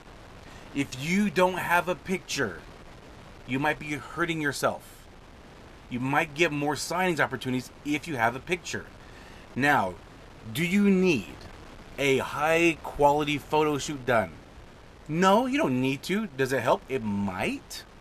If you don't have a picture, you might be hurting yourself. You might get more signings opportunities if you have a picture. Now, do you need a high quality photo shoot done? No, you don't need to. Does it help? It might.